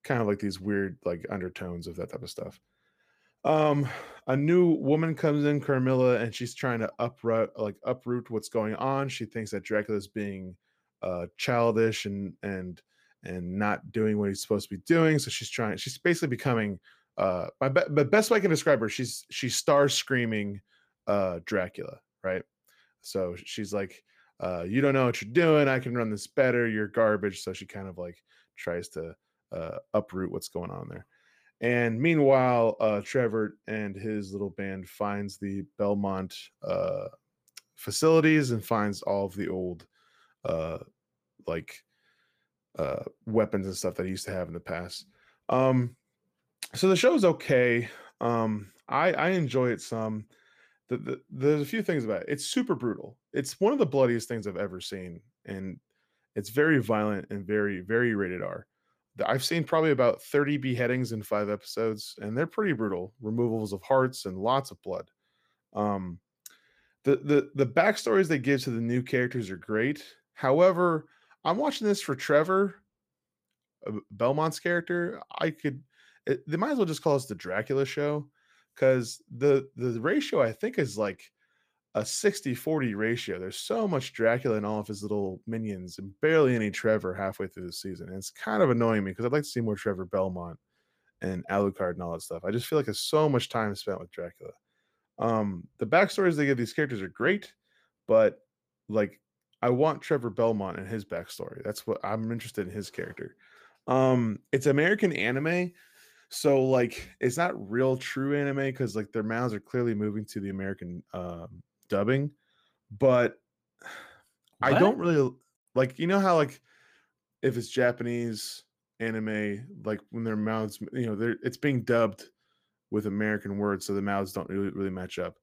kind of like these weird like undertones of that type of stuff. Um a new woman comes in, Carmilla, and she's trying to uproot like uproot what's going on. She thinks that Dracula is being uh childish and and and not doing what he's supposed to be doing. So she's trying she's basically becoming uh my be- but best way I can describe her, she's she's star screaming uh Dracula, right? So she's like, uh, "You don't know what you're doing. I can run this better. You're garbage." So she kind of like tries to uh, uproot what's going on there. And meanwhile, uh, Trevor and his little band finds the Belmont uh, facilities and finds all of the old uh, like uh, weapons and stuff that he used to have in the past. Um, so the show's okay. Um, I, I enjoy it some. The, the, there's a few things about it. It's super brutal. It's one of the bloodiest things I've ever seen, and it's very violent and very, very rated R. The, I've seen probably about thirty beheadings in five episodes, and they're pretty brutal. Removals of hearts and lots of blood. Um, the, the the backstories they give to the new characters are great. However, I'm watching this for Trevor, Belmont's character. I could it, they might as well just call us the Dracula show cuz the the ratio i think is like a 60 40 ratio there's so much dracula and all of his little minions and barely any trevor halfway through the season and it's kind of annoying me cuz i'd like to see more trevor belmont and alucard and all that stuff i just feel like there's so much time spent with dracula um, the backstories they give these characters are great but like i want trevor belmont and his backstory that's what i'm interested in his character um, it's american anime so like it's not real true anime because like their mouths are clearly moving to the american um uh, dubbing but what? i don't really like you know how like if it's japanese anime like when their mouths you know they're it's being dubbed with american words so the mouths don't really, really match up